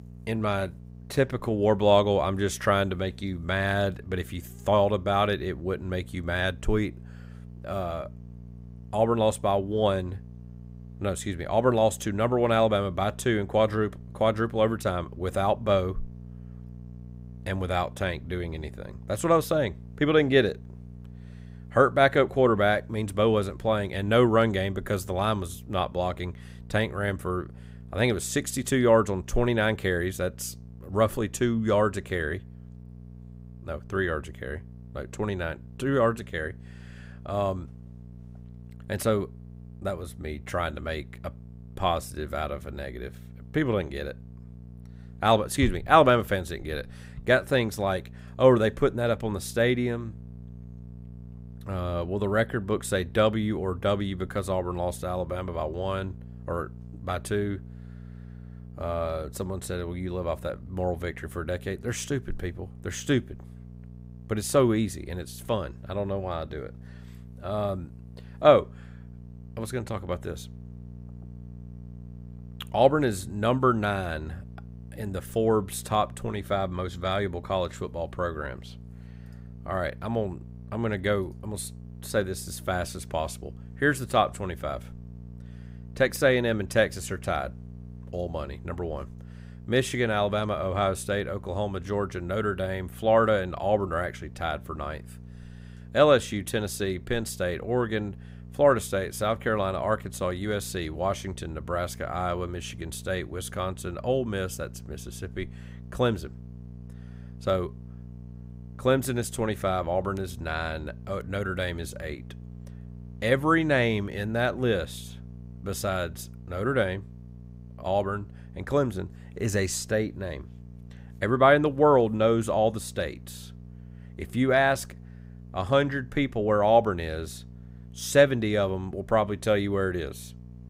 In my typical war bloggle, I'm just trying to make you mad. But if you thought about it, it wouldn't make you mad. Tweet: uh, Auburn lost by one. No, excuse me. Auburn lost to number one Alabama by two in quadruple quadruple overtime without Bo and without Tank doing anything. That's what I was saying. People didn't get it. Hurt backup quarterback means Bo wasn't playing, and no run game because the line was not blocking. Tank ran for, I think it was 62 yards on 29 carries. That's roughly two yards a carry. No, three yards a carry. Like 29, two yards a carry. Um, And so that was me trying to make a positive out of a negative. People didn't get it. Alabama, excuse me, Alabama fans didn't get it. Got things like, oh, are they putting that up on the stadium? Uh, will the record book say W or W because Auburn lost to Alabama by one? Or by two. Uh, someone said, "Well, you live off that moral victory for a decade." They're stupid people. They're stupid, but it's so easy and it's fun. I don't know why I do it. Um, oh, I was going to talk about this. Auburn is number nine in the Forbes top twenty-five most valuable college football programs. All right, I'm on. I'm going to go. I'm going to say this as fast as possible. Here's the top twenty-five. Texas A and M and Texas are tied. All money number one. Michigan, Alabama, Ohio State, Oklahoma, Georgia, Notre Dame, Florida, and Auburn are actually tied for ninth. LSU, Tennessee, Penn State, Oregon, Florida State, South Carolina, Arkansas, USC, Washington, Nebraska, Iowa, Michigan State, Wisconsin, Ole Miss—that's Mississippi, Clemson. So Clemson is twenty-five. Auburn is nine. Notre Dame is eight. Every name in that list besides Notre Dame Auburn and Clemson is a state name everybody in the world knows all the states if you ask a hundred people where Auburn is 70 of them will probably tell you where it is